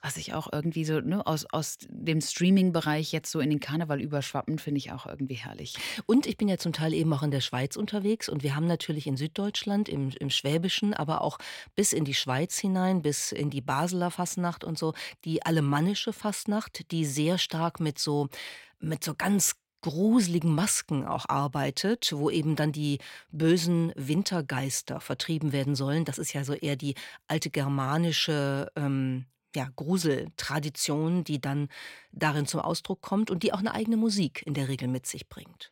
was ich auch irgendwie so ne, aus, aus dem Streaming-Bereich jetzt so in den Karneval überschwappen finde ich auch irgendwie herrlich. Und ich bin ja zum Teil eben auch in der Schweiz unterwegs und wir haben natürlich in Süddeutschland im, im Schwäbischen, aber auch bis in die Schweiz hinein, bis in die Basler Fastnacht und so die alemannische Fastnacht, die sehr stark mit so mit so ganz gruseligen Masken auch arbeitet, wo eben dann die bösen Wintergeister vertrieben werden sollen. Das ist ja so eher die alte germanische ähm, ja, Gruseltradition, die dann darin zum Ausdruck kommt und die auch eine eigene Musik in der Regel mit sich bringt.